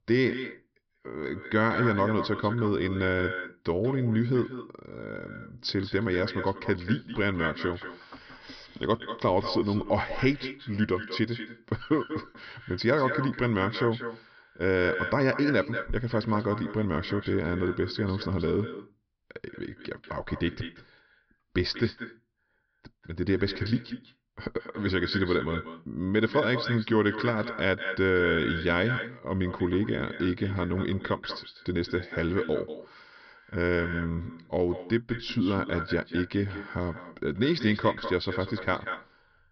det gør, at jeg nok er nødt til at komme med en øh, dårlig nyhed øh, til dem af jer, som godt kan lide Brindmørkshow. Jeg har godt klar over, at der sidder nogen, og hate-lytter til det. Men til jer, der godt kan lide Brindmørkshow... Øh, uh, og der er jeg en af dem. Jeg kan faktisk meget godt lide Brian show. Det er noget af det bedste, jeg nogensinde har lavet. Jeg ved ikke, okay, det er ikke det bedste. Men det er det, jeg bedst kan lide. Hvis jeg kan sige det på den måde. Mette Frederiksen gjorde det klart, at uh, jeg og mine kollegaer ikke har nogen indkomst det næste halve år. Uh, og det betyder, at jeg ikke har... næste indkomst, jeg så faktisk har,